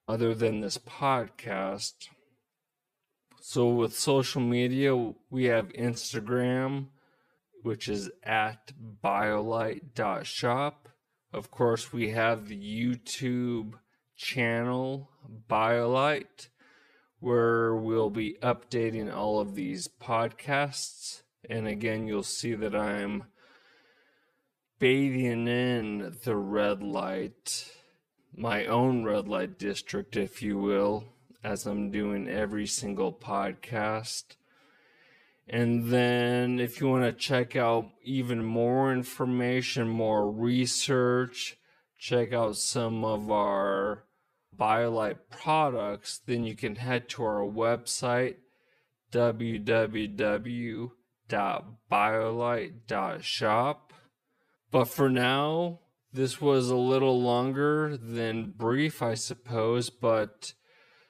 other than this podcast. So, with social media, we have Instagram, which is at biolite.shop. Of course, we have the YouTube channel biolite where we'll be updating all of these podcasts and again you'll see that i'm bathing in the red light my own red light district if you will as i'm doing every single podcast and then if you want to check out even more information more research check out some of our biolite products then you can head to our website www.biolite.shop but for now this was a little longer than brief i suppose but